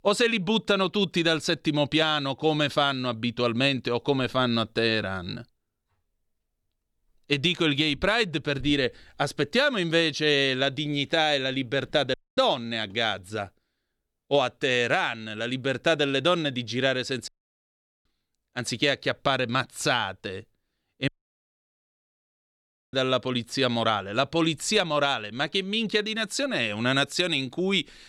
O se li buttano tutti dal settimo piano come fanno abitualmente o come fanno a Teheran. E dico il Gay Pride per dire aspettiamo invece la dignità e la libertà delle donne a Gaza. O a Teheran la libertà delle donne di girare senza anziché acchiappare mazzate e dalla polizia morale. La polizia morale: ma che minchia di nazione è una nazione in cui